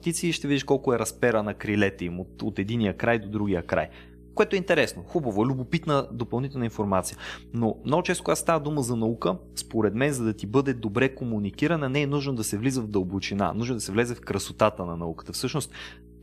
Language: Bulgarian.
и ще видиш колко е разпера на крилете им от, от единия край до другия край което е интересно, хубаво, любопитна допълнителна информация. Но много често, когато става дума за наука, според мен, за да ти бъде добре комуникирана, не е нужно да се влиза в дълбочина, нужно да се влезе в красотата на науката. Всъщност,